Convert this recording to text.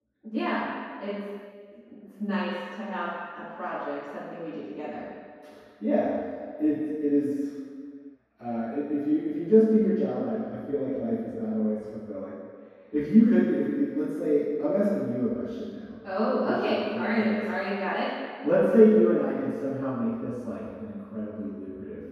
Yeah, it's it's nice to have a project, something we do together. Yeah, it's it is. Uh, it, if you if you just do your job, I, I feel like life is not always fulfilling. If you could, if, if let's say, I'm asking you a question now. Oh, question okay. All right. Chris. All right. Got it. Let's say you and I could somehow make this like an incredibly lucrative